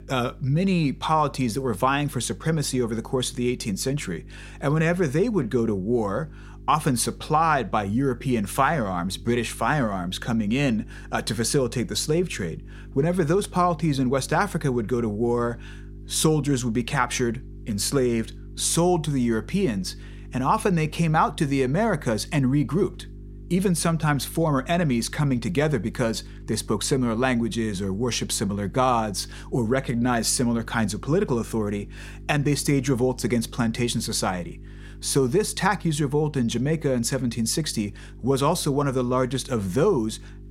uh, many polities that were vying for supremacy over the course of the 18th century. And whenever they would go to war, often supplied by European firearms, British firearms coming in uh, to facilitate the slave trade, whenever those polities in West Africa would go to war, soldiers would be captured, enslaved, sold to the Europeans, and often they came out to the Americas and regrouped. Even sometimes, former enemies coming together because they spoke similar languages or worshiped similar gods or recognized similar kinds of political authority, and they staged revolts against plantation society. So, this Takis revolt in Jamaica in 1760 was also one of the largest of those